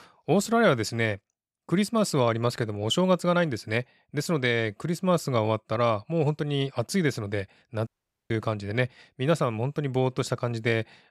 オーストラリアはですね、クリスマスはありますけれども、お正月がないんですね。ですので、クリスマスが終わったら、もう本当に暑いですので、夏という感じでね、皆さん本当にぼーっとした感じで